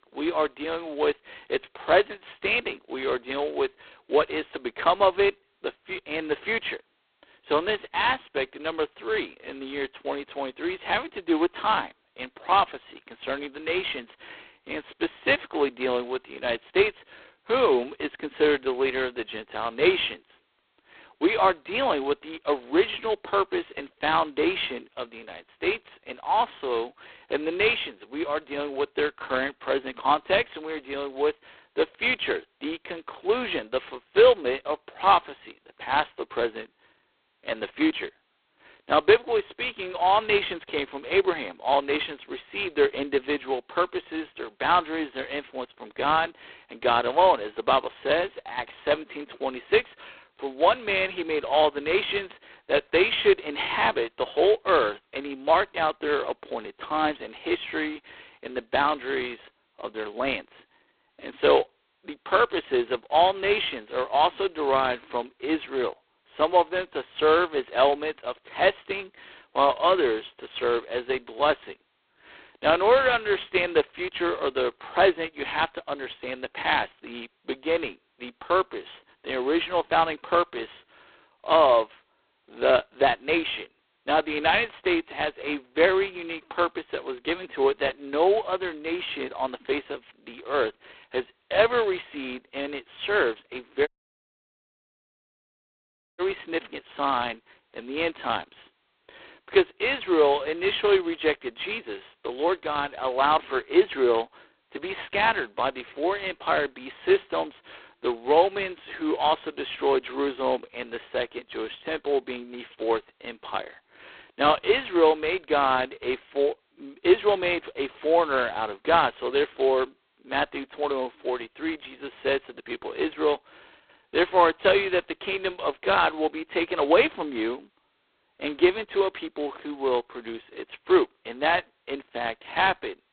we are dealing with its present standing we are dealing with what is to become of it in the, fu- the future so in this aspect the number three in the year 2023 is having to do with time and prophecy concerning the nations and specifically dealing with the united states whom is considered the leader of the gentile nations we are dealing with the original purpose and foundation of the United States and also in the nations. We are dealing with their current present context and we are dealing with the future, the conclusion, the fulfillment of prophecy, the past, the present, and the future. Now, biblically speaking, all nations came from Abraham. All nations received their individual purposes, their boundaries, their influence from God and God alone. As the Bible says, Acts 17 26. For one man he made all the nations that they should inhabit the whole earth and he marked out their appointed times and history and the boundaries of their lands. And so the purposes of all nations are also derived from Israel, some of them to serve as elements of testing, while others to serve as a blessing. Now in order to understand the future or the present you have to understand the past the beginning the purpose the original founding purpose of the that nation now the United States has a very unique purpose that was given to it that no other nation on the face of the earth has ever received and it serves a very significant sign in the end times because Israel initially rejected Jesus the Lord God allowed for Israel to be scattered by the four empire beast systems, the Romans who also destroyed Jerusalem and the Second Jewish Temple being the fourth empire. Now Israel made God a fo- Israel made a foreigner out of God. So therefore, Matthew 21, 43, Jesus says to the people of Israel, "Therefore I tell you that the kingdom of God will be taken away from you and given to a people who will produce its fruit." And that in fact happened.